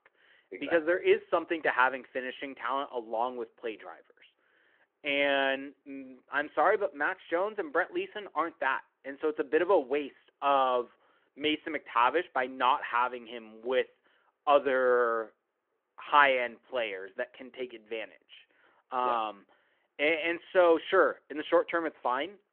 exactly. because there is something to having finishing talent along with play drivers. And I'm sorry, but Max Jones and Brett Leeson aren't that. And so it's a bit of a waste of Mason McTavish by not having him with other high end players that can take advantage. Yeah. Um, and so, sure, in the short term, it's fine.